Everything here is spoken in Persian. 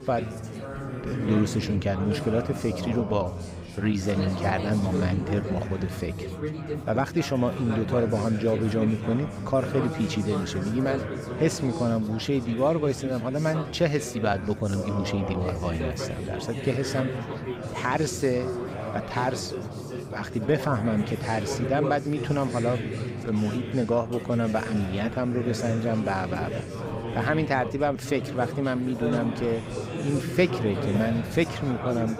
باید درستشون کرد مشکلات فکری رو با ریزنین کردن با منطق با خود فکر و وقتی شما این دوتا رو با هم جابجا جا میکنید کار خیلی پیچیده میشه میگی من حس میکنم گوشه دیوار وایستدم حالا من چه حسی باید بکنم که گوشه دیوار وای نستم در که حسم ترس و ترس وقتی بفهمم که ترسیدم بعد میتونم حالا به محیط نگاه بکنم و امنیتم رو بسنجم به همین ترتیب و همین ترتیبم فکر وقتی من میدونم که این فکره که من فکر کنم